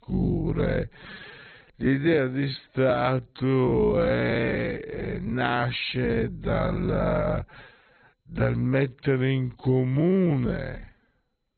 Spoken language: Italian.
l'idea di Stato è, nasce dal, dal mettere in comune